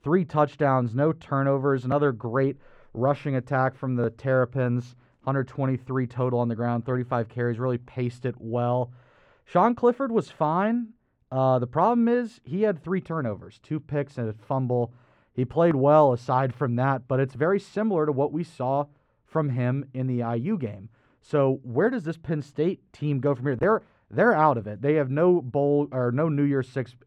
three touchdowns, no turnovers, another great rushing attack from the Terrapins. 123 total on the ground, 35 carries, really paced it well. Sean Clifford was fine. Uh, the problem is he had 3 turnovers, 2 picks and a fumble. He played well aside from that, but it's very similar to what we saw from him in the IU game. So where does this Penn State team go from here? They're they're out of it. They have no bowl or no New Year's 6